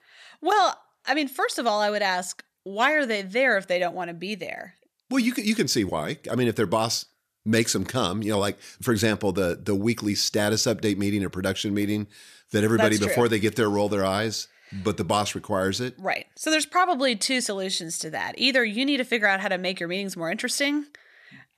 well i mean first of all i would ask why are they there if they don't want to be there well you, you can see why i mean if their boss makes them come you know like for example the the weekly status update meeting or production meeting that everybody before they get there roll their eyes but the boss requires it right so there's probably two solutions to that either you need to figure out how to make your meetings more interesting